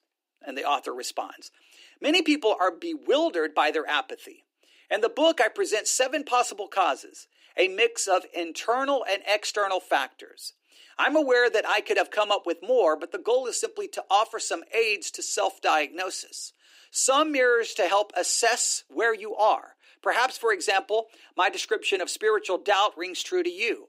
And the author responds Many people are bewildered by their apathy. In the book, I present seven possible causes, a mix of internal and external factors. I'm aware that I could have come up with more, but the goal is simply to offer some aids to self diagnosis. Some mirrors to help assess where you are. Perhaps, for example, my description of spiritual doubt rings true to you.